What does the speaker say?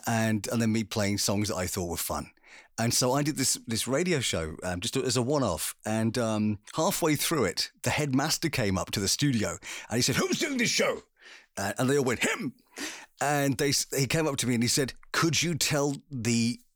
And, and then me playing songs that I thought were fun. And so I did this, this radio show um, just as a one off. And um, halfway through it, the headmaster came up to the studio and he said, Who's doing this show? Uh, and they all went him, and they he came up to me and he said, "Could you tell the